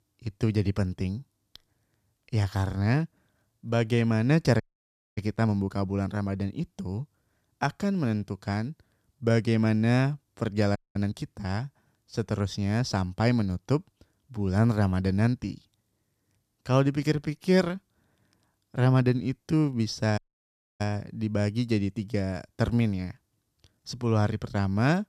itu jadi penting? Ya karena bagaimana cara kita membuka bulan Ramadan itu akan menentukan bagaimana perjalanan kita seterusnya sampai menutup Bulan Ramadhan nanti Kalau dipikir-pikir Ramadhan itu bisa dibagi jadi tiga termin ya Sepuluh hari pertama